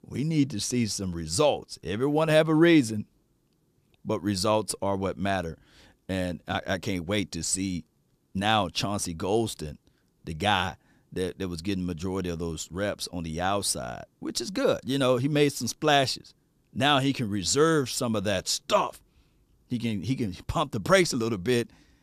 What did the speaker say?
we need to see some results. Everyone have a reason, but results are what matter, and I, I can't wait to see now Chauncey Goldston, the guy. That, that was getting majority of those reps on the outside which is good you know he made some splashes now he can reserve some of that stuff he can he can pump the brakes a little bit